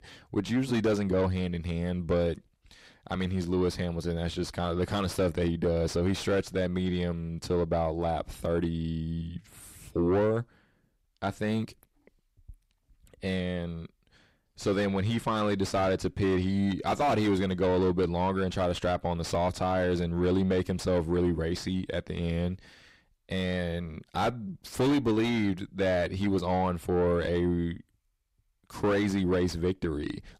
which usually doesn't go hand in hand. But I mean, he's Lewis Hamilton. That's just kind of the kind of stuff that he does. So he stretched that medium until about lap 34, I think and so then when he finally decided to pit he i thought he was going to go a little bit longer and try to strap on the soft tires and really make himself really racy at the end and i fully believed that he was on for a crazy race victory